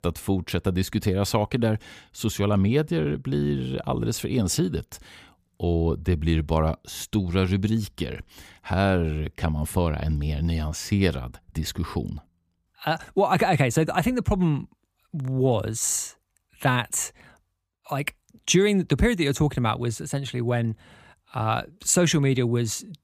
att fortsätta diskutera saker där sociala medier blir alldeles för ensidigt och det blir bara stora rubriker. Här kan man föra en mer nyanserad diskussion. Uh, well, okay, okay, so I think the problem was that, like, during the period that you're talking about, was essentially when uh, social media was